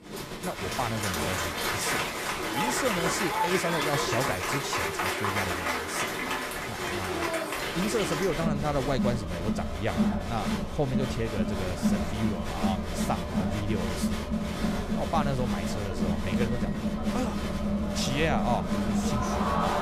。那我爸那时候买到一台银色的，银色呢是 A 三呢要小改之前才追加的一个颜色。那那银色的 Sefiro 当然它的外观什么也都长一样了哦、啊。那后面就贴个这个 Sefiro 嘛，哦，你上然后 V 六二四 V 嘛。那我爸那时候买车的时候，每个人都讲，哎呀，企业啊，哦，就是姓徐的嘛，啊、